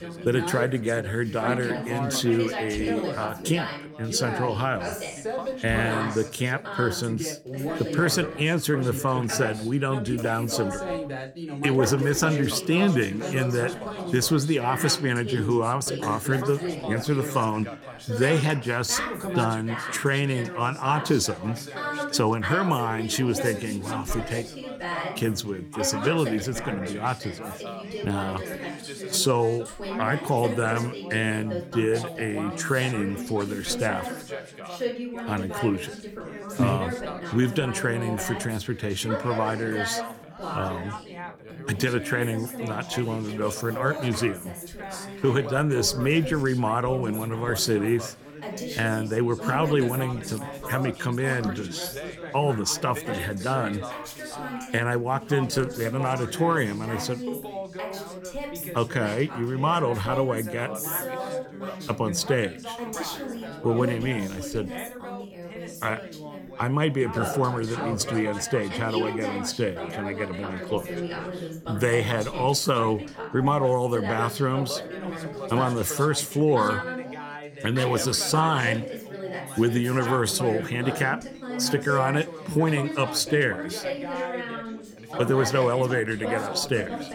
that had tried to get her daughter into a uh, camp in Central Ohio, and the camp persons, the person answering the phone said, "We don't do Down syndrome." It was a misunderstanding in that this was the office manager who was offered the answer the phone. They had just done training on autism. So in her mind, she was thinking, "Well, if we take kids with disabilities, it's going to be autism." Now, so I called them and did a training for their staff on inclusion. Mm-hmm. Uh, we've done training for transportation providers. Um, I did a training not too long ago for an art museum, who had done this major remodel in one of our cities, and they were proudly wanting to have me come in to all the stuff they had done and i walked into they had an auditorium and i said okay you remodeled how do i get up on stage well what do you mean i said i i might be a performer that needs to be on stage how do i get on stage and i get a blank look they had also remodeled all their bathrooms i'm on the first floor and there was a sign with the universal handicap sticker on it pointing upstairs. but there was no elevator to get upstairs.